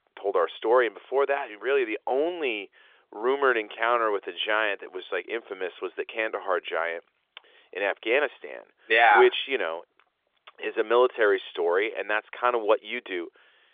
told our story. And before that, really the only rumored encounter with a giant that was like infamous was the Kandahar giant in Afghanistan. Yeah, which you know is a military story and that's kind of what you do